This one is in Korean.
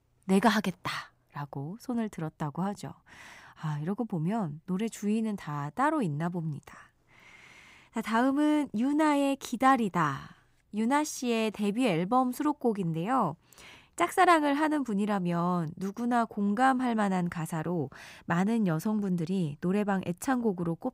내가 하겠다! 라고 손을 들었다고 하죠. 아, 이러고 보면, 노래 주인은 다 따로 있나 봅니다. 자, 다음은, 유나의 기다리다. 유나 씨의 데뷔 앨범 수록곡인데요. 짝사랑을 하는 분이라면 누구나 공감할 만한 가사로 많은 여성분들이 노래방 애창곡으로